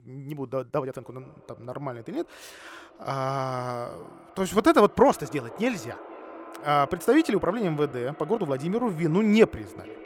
не буду давать оценку, там, на, на, на, на, на, на нормально это или нет. А, то есть вот это вот просто сделать нельзя. Представители управления МВД по городу Владимиру Вину не признали